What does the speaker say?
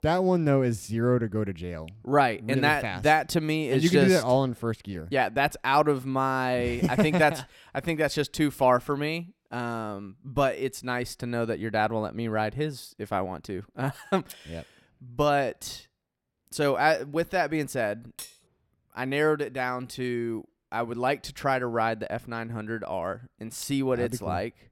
That one though is zero to go to jail, right? Really and that fast. that to me is and you just, can do that all in first gear. Yeah, that's out of my. I think that's I think that's just too far for me. Um, but it's nice to know that your dad will let me ride his if I want to. yep. but so I, with that being said, I narrowed it down to I would like to try to ride the F900R and see what that's it's cool. like.